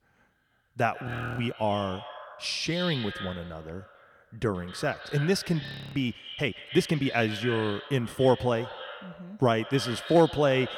that we are sharing with one another during sex. And this can be, hey, this can be as you're in foreplay, mm-hmm. right? This is foreplay